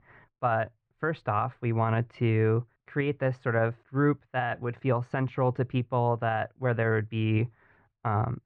but first off we wanted to create this sort of group that would feel central to people that where there would be um,